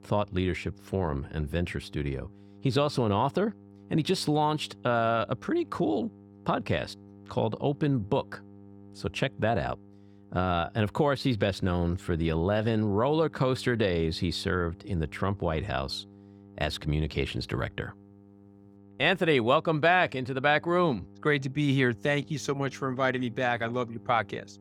thought leadership forum and venture studio. He's also an author, and he just launched a, a pretty cool podcast called Open Book. So, check that out. Uh, and of course, he's best known for the eleven roller coaster days he served in the Trump White House as communications director. Anthony, welcome back into the back room. It's great to be here. Thank you so much for inviting me back. I love your podcast.